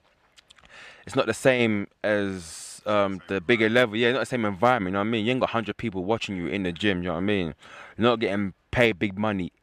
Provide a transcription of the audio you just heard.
it's not the same as. Um, the bigger level, yeah, not the same environment. You know what I mean? You ain't got 100 people watching you in the gym, you know what I mean? You're not getting paid big money